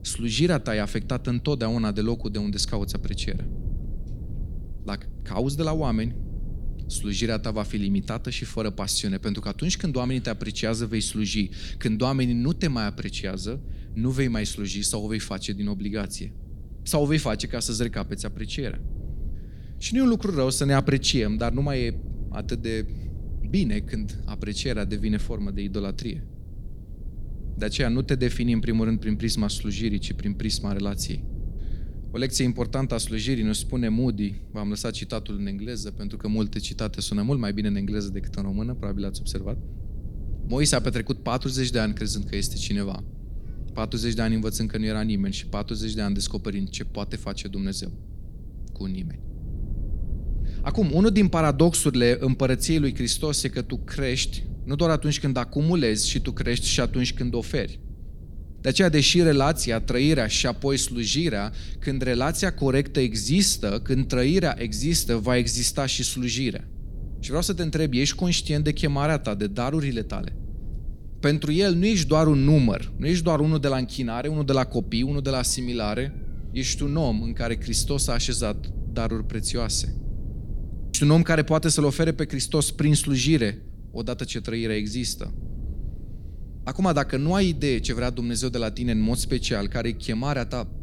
Slujirea ta e afectată întotdeauna de locul de unde scauți aprecierea. Dacă cauți de la oameni, slujirea ta va fi limitată și fără pasiune. Pentru că atunci când oamenii te apreciază, vei sluji. Când oamenii nu te mai apreciază, nu vei mai sluji sau o vei face din obligație. Sau o vei face ca să-ți recapeți aprecierea. Și nu e un lucru rău să ne apreciem, dar nu mai e atât de bine când aprecierea devine formă de idolatrie. De aceea nu te defini în primul rând prin prisma slujirii, ci prin prisma relației. O lecție importantă a slujirii, nu spune Moody, v-am lăsat citatul în engleză, pentru că multe citate sună mult mai bine în engleză decât în română, probabil ați observat. Moise a petrecut 40 de ani crezând că este cineva. 40 de ani învățând că nu era nimeni și 40 de ani descoperind ce poate face Dumnezeu cu nimeni. Acum, unul din paradoxurile împărăției lui Hristos e că tu crești nu doar atunci când acumulezi și tu crești și atunci când oferi. De aceea, deși relația, trăirea și apoi slujirea, când relația corectă există, când trăirea există, va exista și slujirea. Și vreau să te întreb, ești conștient de chemarea ta, de darurile tale? Pentru el nu ești doar un număr, nu ești doar unul de la închinare, unul de la copii, unul de la asimilare. Ești un om în care Hristos a așezat daruri prețioase. Ești un om care poate să-L ofere pe Hristos prin slujire, odată ce trăirea există. Acum, dacă nu ai idee ce vrea Dumnezeu de la tine în mod special, care e chemarea ta